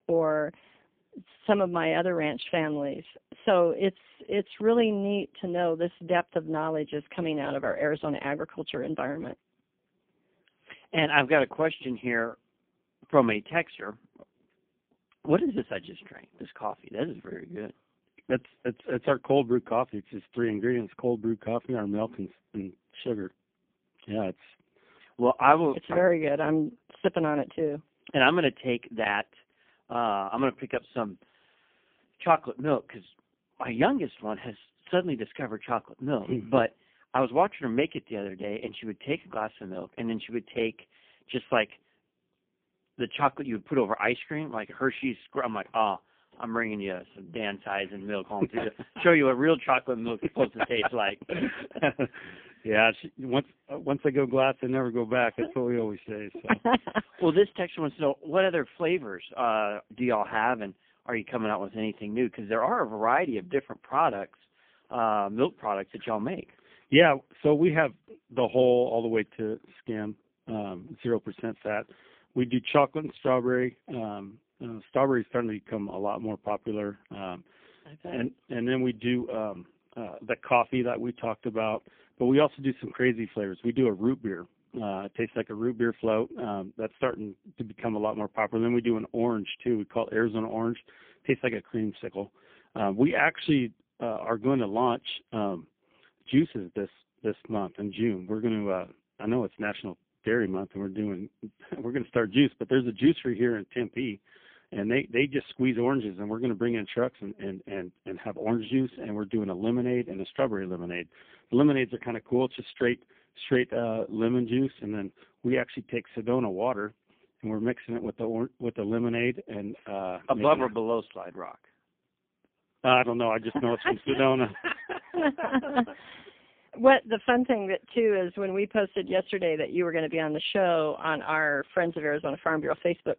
or some of my other ranch families. So it's it's really neat to know this depth of knowledge is coming out of our Arizona agriculture environment. And I've got a question here from a texter. What is this I just drank? This coffee. This is very good it's it's it's our cold brew coffee it's just three ingredients cold brew coffee our milk and, and sugar yeah it's well i will it's uh, very good i'm sipping on it too and i'm gonna take that uh i'm gonna pick up some chocolate milk because my youngest one has suddenly discovered chocolate milk but i was watching her make it the other day and she would take a glass of milk and then she would take just like the chocolate you would put over ice cream like hershey's i'm like oh I'm bringing you some Dan's and milk home to show you what real chocolate milk's supposed to taste like. yeah, she, once uh, once I go glass, I never go back. That's what we always say. So, well, this texture wants to know what other flavors uh, do y'all have, and are you coming out with anything new? Because there are a variety of different products, uh, milk products that y'all make. Yeah, so we have the whole all the way to skim, zero um, percent fat. We do chocolate and strawberry. Um, uh, strawberries starting to become a lot more popular um, I bet. and and then we do um, uh, the coffee that we talked about but we also do some crazy flavors we do a root beer uh, It tastes like a root beer float um, that's starting to become a lot more popular and then we do an orange too we call it Arizona orange it tastes like a cream sickle uh, we actually uh, are going to launch um, juices this this month in June we're gonna uh, I know it's national dairy month and we're doing we're going to start juice but there's a juicery here in tempe and they they just squeeze oranges and we're going to bring in trucks and and and, and have orange juice and we're doing a lemonade and a strawberry lemonade the lemonades are kind of cool it's just straight straight uh, lemon juice and then we actually take sedona water and we're mixing it with the or, with the lemonade and uh, above or a, below slide rock i don't know i just know it's from sedona What The fun thing that too is when we posted yesterday that you were going to be on the show on our Friends of Arizona Farm Bureau